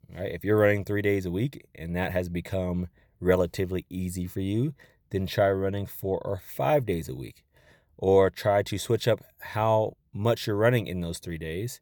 right if you're running three days a week and that has become relatively easy for you then try running four or five days a week or try to switch up how much you're running in those three days